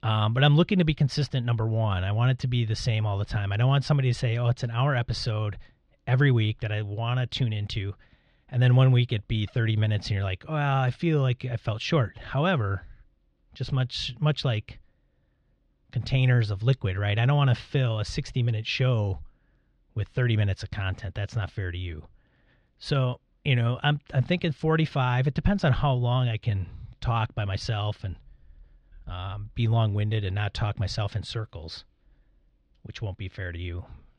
Um, but I'm looking to be consistent, number one. I want it to be the same all the time. I don't want somebody to say, oh, it's an hour episode every week that I want to tune into and then one week it'd be 30 minutes and you're like, Oh, well, I feel like I felt short. However, just much, much like containers of liquid, right? I don't want to fill a 60 minute show with 30 minutes of content. That's not fair to you. So, you know, I'm, I'm thinking 45, it depends on how long I can talk by myself and, um, be long winded and not talk myself in circles, which won't be fair to you.